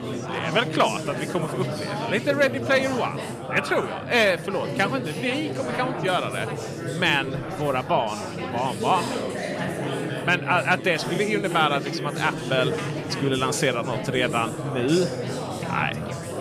Det är väl klart att vi kommer få uppleva lite Ready Player One. Det tror jag. Eh, förlåt, kanske inte vi kommer kanske inte göra det. Men våra barn och barnbarn då. Mm. Men att, att det skulle innebära att, liksom att Apple skulle lansera något redan nu? Mm, nej.